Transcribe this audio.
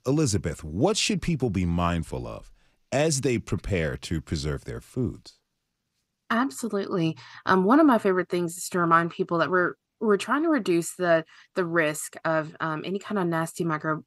Elizabeth, what should people be mindful of as they prepare to preserve their foods? Absolutely. Um, one of my favorite things is to remind people that we're we're trying to reduce the the risk of um, any kind of nasty micro.